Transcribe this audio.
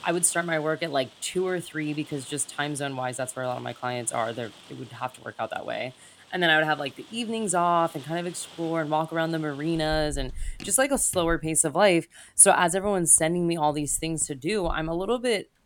I would start my work at like two or three because just time zone wise that's where a lot of my clients are there it would have to work out that way and then I would have like the evenings off and kind of explore and walk around the marinas and just like a slower pace of life so as everyone's sending me all these things to do I'm a little bit